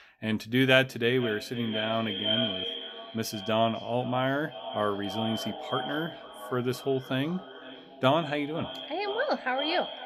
and to do that today we are sitting down again with mrs don altmeyer our resiliency partner for this whole thing don how you doing i am well how are you